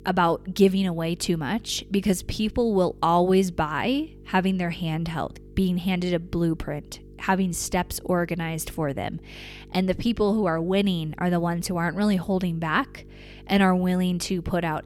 about giving away too much because people will always buy having their hand held, being handed a blueprint, having steps organized for them. And the people who are winning are the ones who aren't really holding back and are willing to put out